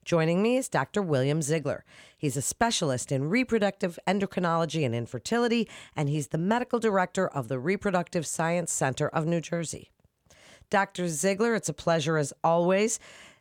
Joining me is Dr. William Ziegler. He's a specialist in reproductive endocrinology and infertility, and he's the medical director of the Reproductive Science Center of New Jersey. Dr. Ziegler, it's a pleasure as always.